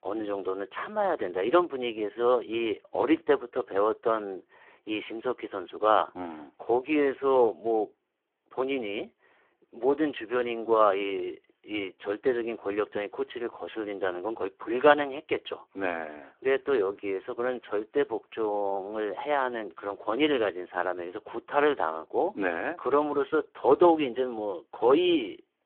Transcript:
어느 정도는 참아야 된다. 이런 분위기에서 이 어릴 때부터 배웠던 이 심석희 선수가 음. 거기에서 뭐 본인이 모든 주변인과 이, 이 절대적인 권력자의 코치를 거슬린다는 건 거의 불가능했겠죠. 네. 근데 또 여기에서 그런 절대 복종을 해야 하는 그런 권위를 가진 사람에게서 구타를 당하고, 네. 그럼으로서 더더욱 이제 뭐 거의